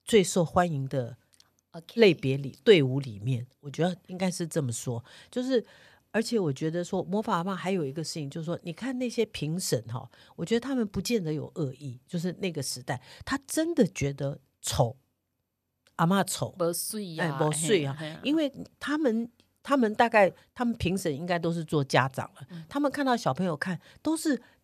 最受欢迎的类别里队、okay. 伍里面。我觉得应该是这么说，就是。而且我觉得说，魔法阿妈还有一个事情，就是说，你看那些评审哈，我觉得他们不见得有恶意，就是那个时代，他真的觉得丑，阿妈丑，不毛碎啊,、哎啊嘿嘿，因为他们，他们大概，他们评审应该都是做家长了、嗯，他们看到小朋友看都是